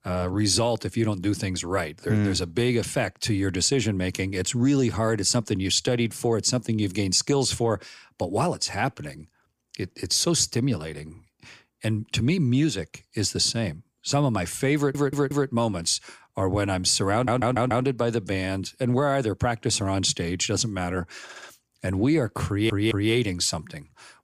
result if you don't do things right, there, mm. there's a big effect to your decision making. It's really hard. It's something you studied for. It's something you've gained skills for. But while it's happening, it, it's so stimulating. And to me, music is the same. Some of my favorite moments are when I'm surrounded by the band, and we're either practice or on stage. Doesn't matter. And we are creating something.